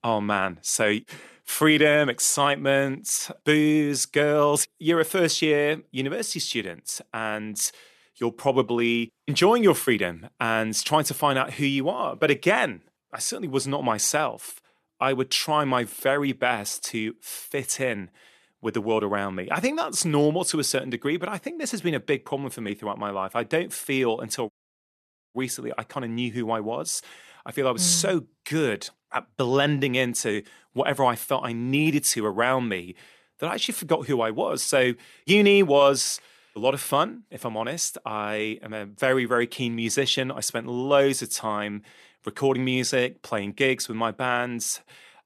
Oh man, so freedom, excitement, booze, girls. You're a first year university student and you're probably enjoying your freedom and trying to find out who you are. But again, I certainly was not myself. I would try my very best to fit in. With the world around me. I think that's normal to a certain degree, but I think this has been a big problem for me throughout my life. I don't feel until recently I kind of knew who I was. I feel I was mm. so good at blending into whatever I felt I needed to around me that I actually forgot who I was. So uni was a lot of fun, if I'm honest. I am a very, very keen musician. I spent loads of time recording music, playing gigs with my bands.